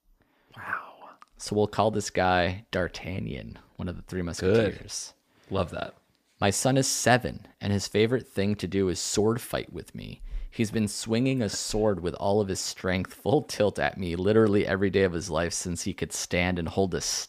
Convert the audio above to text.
Wow. So we'll call this guy D'Artagnan, one of the three musketeers. Good. Love that. My son is seven, and his favorite thing to do is sword fight with me. He's been swinging a sword with all of his strength, full tilt at me, literally every day of his life, since he could stand and hold a